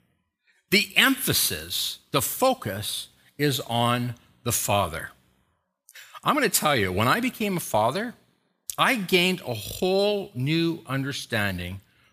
The emphasis, the focus, is on the Father. I'm gonna tell you, when I became a father, I gained a whole new understanding